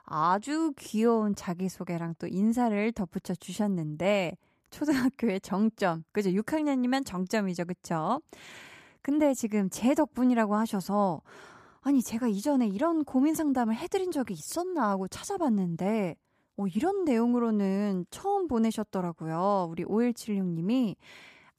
아주 귀여운 자기소개랑 또 인사를 덧붙여 주셨는데 초등학교의 정점. 그죠? 6학년이면 정점이죠. 그쵸? 근데 지금 제 덕분이라고 하셔서 아니, 제가 이전에 이런 고민 상담을 해드린 적이 있었나 하고 찾아봤는데, 어 이런 내용으로는 처음 보내셨더라고요. 우리 5176님이.